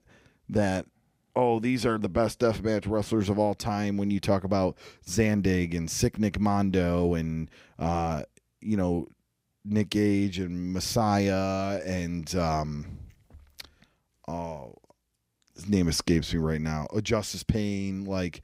that oh these are the best deathmatch wrestlers of all time when you talk about Zandig and Sick Nick Mondo and uh you know Nick Gage and Messiah and um oh his name escapes me right now. Oh, Justice Payne, like